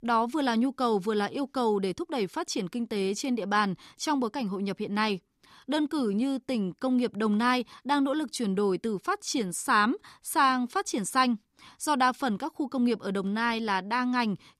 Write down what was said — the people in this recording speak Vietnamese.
đó vừa là nhu cầu vừa là yêu cầu để thúc đẩy phát triển kinh tế trên địa bàn trong bối cảnh hội nhập hiện nay Đơn cử như tỉnh công nghiệp Đồng Nai đang nỗ lực chuyển đổi từ phát triển xám sang phát triển xanh. Do đa phần các khu công nghiệp ở Đồng Nai là đa ngành,